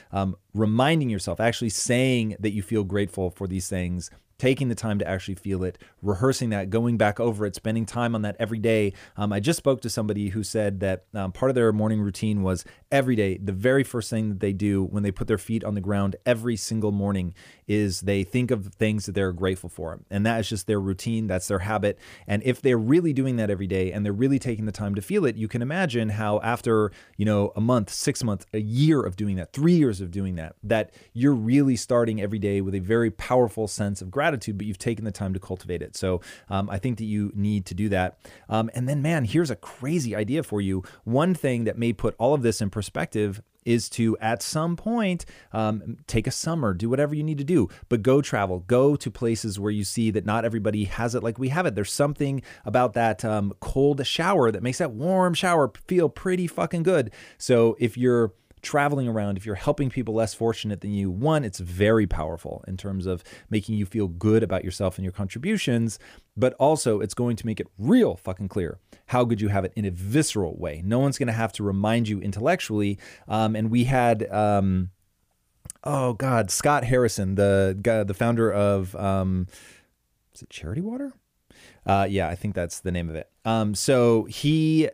um, reminding yourself, actually saying that you feel grateful for these things, taking the time to actually feel it, rehearsing that, going back over it, spending time on that every day. Um, I just spoke to somebody who said that um, part of their morning routine was. Every day, the very first thing that they do when they put their feet on the ground every single morning is they think of things that they're grateful for, and that is just their routine. That's their habit. And if they're really doing that every day and they're really taking the time to feel it, you can imagine how after you know a month, six months, a year of doing that, three years of doing that, that you're really starting every day with a very powerful sense of gratitude. But you've taken the time to cultivate it. So um, I think that you need to do that. Um, and then, man, here's a crazy idea for you. One thing that may put all of this in. Perspective is to at some point um, take a summer, do whatever you need to do, but go travel, go to places where you see that not everybody has it like we have it. There's something about that um, cold shower that makes that warm shower feel pretty fucking good. So if you're Traveling around, if you're helping people less fortunate than you, one, it's very powerful in terms of making you feel good about yourself and your contributions. But also, it's going to make it real fucking clear how good you have it in a visceral way. No one's going to have to remind you intellectually. Um, and we had, um, oh god, Scott Harrison, the guy, the founder of um, is it Charity Water? Uh, yeah, I think that's the name of it. Um, so he